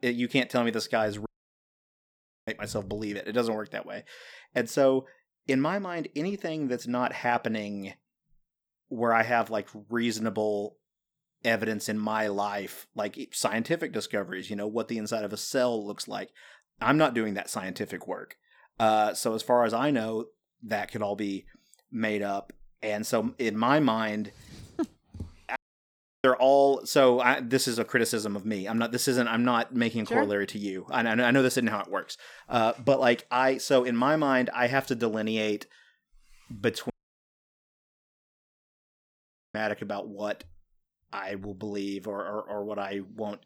it, you can't tell me the sky is red make myself believe it. It doesn't work that way. And so, in my mind, anything that's not happening where i have like reasonable evidence in my life like scientific discoveries you know what the inside of a cell looks like i'm not doing that scientific work uh, so as far as i know that could all be made up and so in my mind either all so I, this is a criticism of me i'm not this isn't i'm not making a corollary sure. to you I, I know this isn't how it works uh, but like i so in my mind i have to delineate between systematic about what I will believe or or, or what I won't